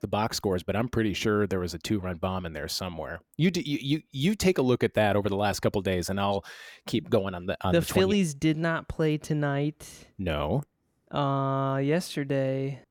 the box scores but I'm pretty sure there was a two-run bomb in there somewhere. You do, you, you you take a look at that over the last couple of days and I'll keep going on the on the, the Phillies 20- did not play tonight. No. Uh yesterday